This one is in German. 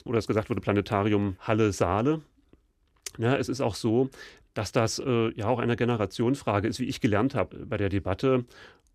wo das gesagt wurde: Planetarium Halle-Saale. Ja, es ist auch so, dass das äh, ja auch eine Generationfrage ist, wie ich gelernt habe bei der Debatte.